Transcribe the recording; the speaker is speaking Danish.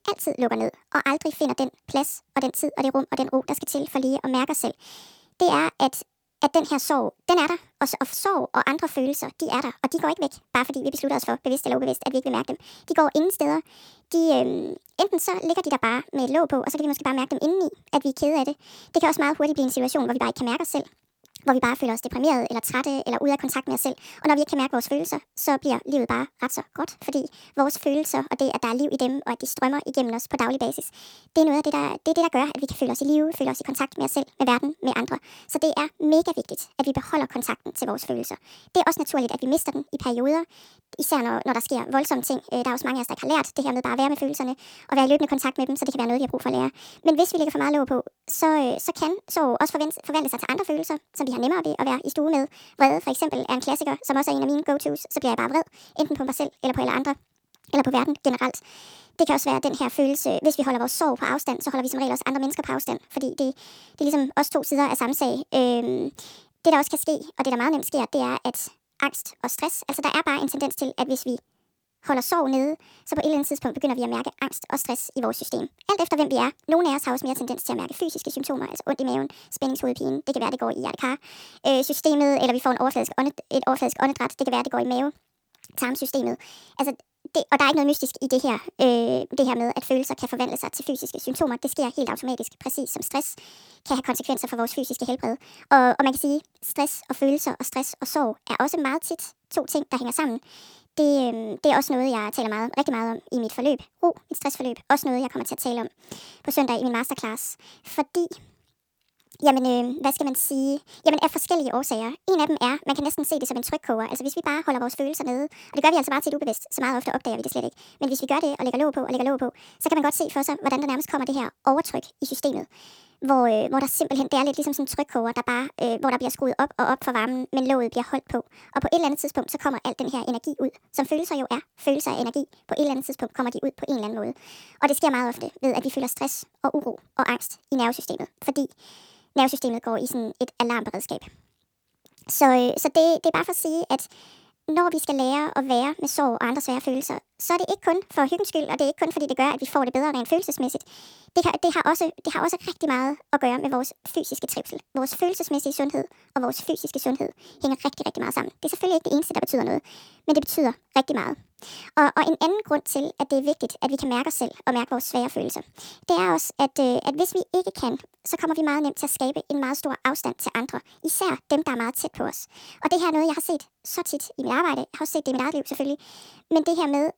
altid lukker ned og aldrig finder den plads og den tid og det rum og den ro, der skal til for lige at mærke os selv, det er, at, at den her sorg, den er der, og s- og sorg og andre følelser, de er der, og de går ikke væk, bare fordi vi beslutter os for, bevidst eller ubevidst, at vi ikke vil mærke dem. De går ingen steder. De øhm, Enten så ligger de der bare med et låg på, og så kan vi måske bare mærke dem indeni, at vi er kede af det. Det kan også meget hurtigt blive en situation, hvor vi bare ikke kan mærke os selv. Hvor vi bare føler os deprimerede, eller trætte, eller ude af kontakt med os selv. Og når vi ikke kan mærke vores følelser, så bliver livet bare ret så gråt. Fordi vores følelser, og det at der er liv i dem, og at de strømmer igennem os på daglig basis... Det er noget af det der, det, er det, der gør, at vi kan føle os i live, føle os i kontakt med os selv, med verden, med andre. Så det er mega vigtigt, at vi beholder kontakten til vores følelser. Det er også naturligt, at vi mister den i perioder, især når, når, der sker voldsomme ting. Der er også mange af os, der ikke har lært det her med bare at være med følelserne og være i løbende kontakt med dem, så det kan være noget, vi har brug for at lære. Men hvis vi ligger for meget låg på, så, så kan så også forvandle sig til andre følelser, som vi har nemmere ved at være i stue med, Vrede for eksempel er en klassiker, som også er en af mine go-to's, så bliver jeg bare vred, enten på mig selv eller på alle andre, eller på verden generelt. Det kan også være den her følelse, hvis vi holder vores sorg på afstand, så holder vi som regel også andre mennesker på afstand, fordi det, det er ligesom også to sider af samme sag. Øhm, det, der også kan ske, og det, der meget nemt sker, det er, at angst og stress, altså der er bare en tendens til, at hvis vi holder sorg nede, så på et eller andet tidspunkt begynder vi at mærke angst og stress i vores system. Alt efter hvem vi er. Nogle af os har også mere tendens til at mærke fysiske symptomer, altså ondt i maven, spændingshovedpine, det kan være, at det går i hjertekar, systemet, eller vi får et overfladisk åndedræt, det kan være, at det går i mave, tarmsystemet. Altså. Det, og der er ikke noget mystisk i det her. Øh, det her med, at følelser kan forvandle sig til fysiske symptomer, det sker helt automatisk. Præcis som stress kan have konsekvenser for vores fysiske helbred. Og, og man kan sige, at stress og følelser og stress og sorg er også meget tit to ting, der hænger sammen. Det, øh, det er også noget, jeg taler meget, rigtig meget om i mit forløb. Ro, mit stressforløb, også noget, jeg kommer til at tale om på søndag i min masterclass, fordi, jamen, øh, hvad skal man sige, jamen af forskellige årsager. En af dem er, man kan næsten se det som en trykkoger, altså hvis vi bare holder vores følelser nede, og det gør vi altså meget tit ubevidst, så meget ofte opdager vi det slet ikke, men hvis vi gør det og lægger låg på og lægger låg på, så kan man godt se for sig, hvordan der nærmest kommer det her overtryk i systemet. Hvor, øh, hvor, der simpelthen, det er lidt ligesom sådan trykkåre, der bare, øh, hvor der bliver skruet op og op for varmen, men låget bliver holdt på. Og på et eller andet tidspunkt, så kommer alt den her energi ud, som følelser jo er, følelser af energi, på et eller andet tidspunkt kommer de ud på en eller anden måde. Og det sker meget ofte ved, at vi føler stress og uro og angst i nervesystemet, fordi nervesystemet går i sådan et alarmberedskab. Så så det, det er bare for at sige at når vi skal lære at være med sorg og andre svære følelser, så er det ikke kun for hyggens skyld, og det er ikke kun fordi det gør at vi får det bedre rent følelsesmæssigt. Det, kan, det har også det har også rigtig meget at gøre med vores fysiske trivsel. Vores følelsesmæssige sundhed og vores fysiske sundhed hænger rigtig rigtig meget sammen. Det er selvfølgelig ikke det eneste der betyder noget, men det betyder rigtig meget. Og, og en anden grund til at det er vigtigt at vi kan mærke os selv og mærke vores svære følelser det er også at, øh, at hvis vi ikke kan så kommer vi meget nemt til at skabe en meget stor afstand til andre især dem der er meget tæt på os og det her er noget jeg har set så tit i mit arbejde jeg har også set det i mit eget liv selvfølgelig men det her med